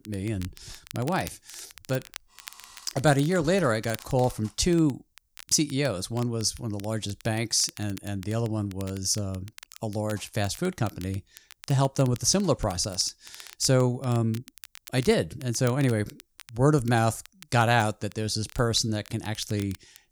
me, and my wife. But about a year later, I got a call from two. CEOs. One was one of the largest banks, and, and the other one was uh, a large fast food company to help them with a similar process. So um, I did. And so, anyway, word of mouth got out that there's this person that can actually